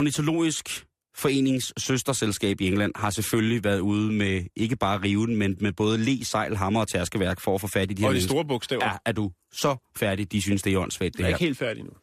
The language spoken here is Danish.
Forenings søsterselskab i England har selvfølgelig været ude med ikke bare riven, men med både le, sejl, hammer og tærskeværk for at få fat i de og her de store bogstaver. Ja, er, er, du så færdig? De synes, det er åndssvagt, det her. Jeg er her. ikke helt færdig nu.